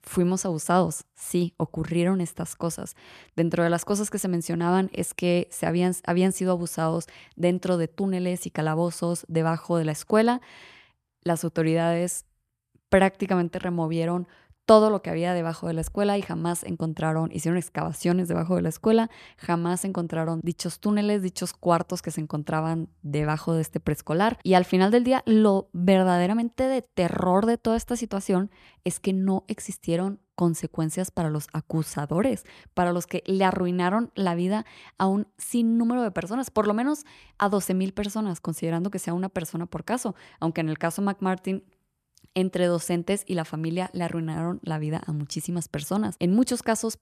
fuimos abusados, sí, ocurrieron estas cosas. Dentro de las cosas que se mencionaban es que se habían, habían sido abusados dentro de túneles y calabozos debajo de la escuela. Las autoridades prácticamente removieron todo lo que había debajo de la escuela y jamás encontraron, hicieron excavaciones debajo de la escuela, jamás encontraron dichos túneles, dichos cuartos que se encontraban debajo de este preescolar. Y al final del día, lo verdaderamente de terror de toda esta situación es que no existieron consecuencias para los acusadores, para los que le arruinaron la vida a un sinnúmero de personas, por lo menos a 12.000 personas, considerando que sea una persona por caso, aunque en el caso McMartin, entre docentes y la familia le arruinaron la vida a muchísimas personas. En muchos casos